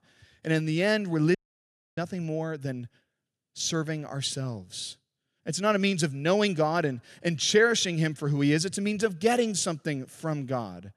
And in the end, religion nothing more than serving ourselves. It's not a means of knowing God and, and cherishing Him for who He is, it's a means of getting something from God